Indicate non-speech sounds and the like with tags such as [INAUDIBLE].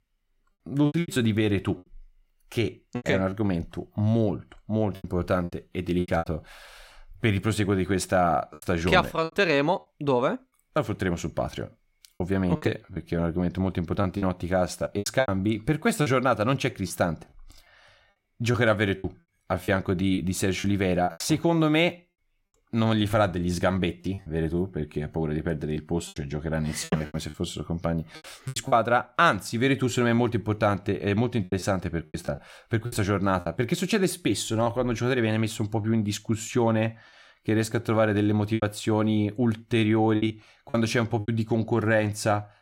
di Vere tu. che okay. è un argomento molto, molto importante e delicato per il proseguo di questa stagione. Che affronteremo? Lo affronteremo sul Patreon, ovviamente, okay. perché è un argomento molto importante in ottica. Asta e scambi, per questa giornata, non c'è Cristante, giocherà Vere tu al fianco di, di Sergio Rivera, secondo me non gli farà degli sgambetti veri tu perché ha paura di perdere il posto, cioè giocheranno insieme come se fossero [RIDE] compagni di squadra. Anzi, veri tu, secondo me è molto importante, e molto interessante per questa, per questa giornata perché succede spesso no? quando il giocatore viene messo un po' più in discussione, che riesca a trovare delle motivazioni ulteriori, quando c'è un po' più di concorrenza,